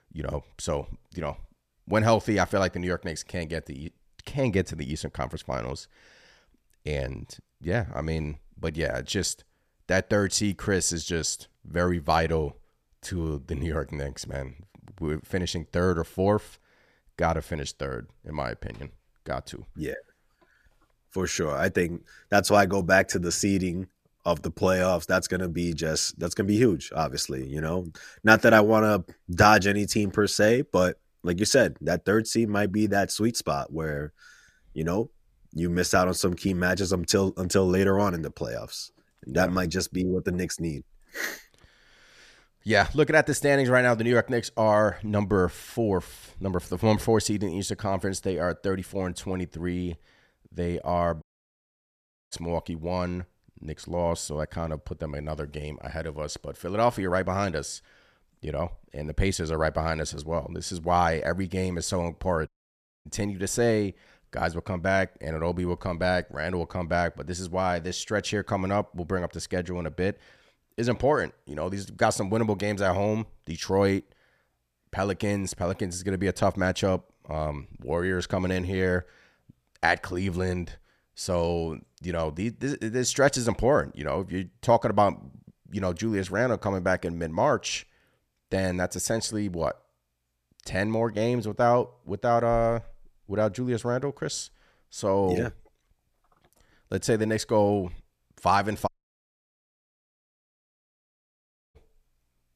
you know. So you know, when healthy, I feel like the New York Knicks can get the can get to the Eastern Conference Finals. And yeah, I mean, but yeah, just that third seed, Chris, is just very vital to the new york knicks man we're finishing third or fourth gotta finish third in my opinion got to yeah for sure i think that's why i go back to the seeding of the playoffs that's gonna be just that's gonna be huge obviously you know not that i wanna dodge any team per se but like you said that third seed might be that sweet spot where you know you miss out on some key matches until until later on in the playoffs that yeah. might just be what the knicks need Yeah, looking at the standings right now, the New York Knicks are number four, number the four seed in the Eastern Conference. They are thirty-four and twenty-three. They are behind Bucks. Milwaukee won, Knicks lost, so I kind of put them another game ahead of us. But Philadelphia right behind us, you know, and the Pacers are right behind us as well. This is why every game is so important. continue to say, guys will come back, and will come back, Randall will come back. But this is why this stretch here coming up, we'll bring up the schedule in a bit. Is important, you know. These got some winnable games at home. Detroit, Pelicans. Pelicans is going to be a tough matchup. Um, Warriors coming in here at Cleveland. So you know these, this, this stretch is important. You know, if you're talking about you know Julius Randle coming back in mid March, then that's essentially what ten more games without without uh without Julius Randle, Chris. So yeah. let's say the next go five and five